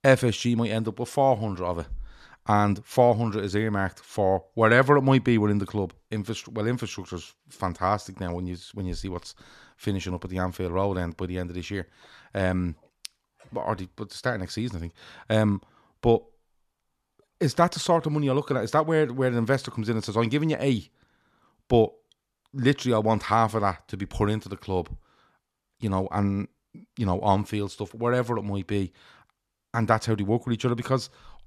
FSG might end up with 400 of it, and 400 is earmarked for wherever it might be within the club. Infrast- well, infrastructure is fantastic now when you when you see what's finishing up at the Anfield Road end by the end of this year, um, or the, but already the but start of next season, I think, um, but. Is that the sort of money you're looking at? Is that where where the investor comes in and says, "I'm giving you a," but literally I want half of that to be put into the club, you know, and you know, on field stuff, wherever it might be, and that's how they work with each other.